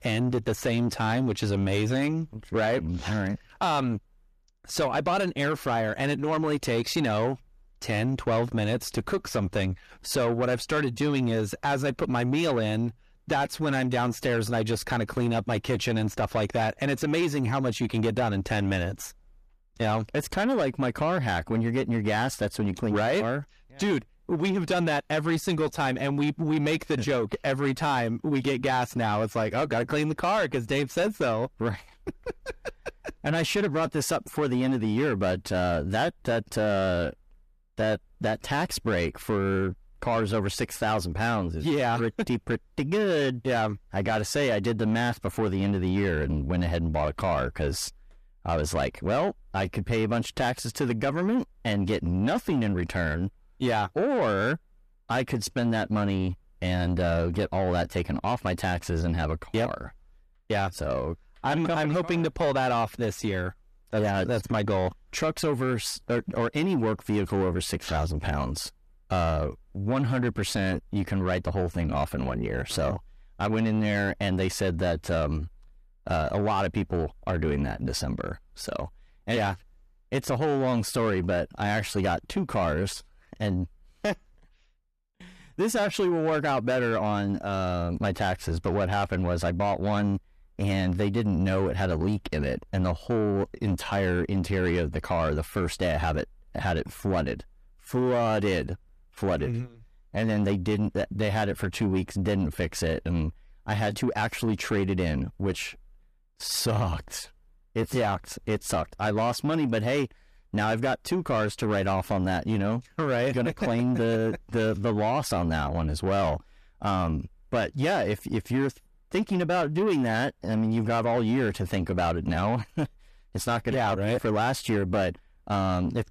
end at the same time which is amazing okay. right all right um, so i bought an air fryer and it normally takes you know 10 12 minutes to cook something so what i've started doing is as i put my meal in that's when I'm downstairs and I just kind of clean up my kitchen and stuff like that and it's amazing how much you can get done in 10 minutes. Yeah. You know? It's kind of like my car hack when you're getting your gas, that's when you clean the right? car. Yeah. Dude, we have done that every single time and we we make the joke every time we get gas now. It's like, "Oh, got to clean the car because Dave said so." Right. and I should have brought this up before the end of the year, but uh that that uh that that tax break for Cars over six thousand pounds is yeah. pretty pretty good. Yeah, I gotta say, I did the math before the end of the year and went ahead and bought a car because I was like, well, I could pay a bunch of taxes to the government and get nothing in return. Yeah, or I could spend that money and uh, get all that taken off my taxes and have a car. Yep. Yeah, so what I'm I'm hoping car. to pull that off this year. That's, yeah, that's my goal. Trucks over or, or any work vehicle over six thousand pounds uh 100% you can write the whole thing off in one year. So, mm-hmm. I went in there and they said that um uh, a lot of people are doing that in December. So, and yeah. It's a whole long story, but I actually got two cars and this actually will work out better on uh my taxes, but what happened was I bought one and they didn't know it had a leak in it and the whole entire interior of the car the first day I have it I had it flooded. Flooded. Flooded, mm-hmm. and then they didn't. They had it for two weeks, didn't fix it, and I had to actually trade it in, which sucked. It yeah. sucked. It sucked. I lost money, but hey, now I've got two cars to write off on that. You know, right? Going to claim the, the the the loss on that one as well. um But yeah, if if you're thinking about doing that, I mean, you've got all year to think about it. Now, it's not going to be for last year, but. Um, if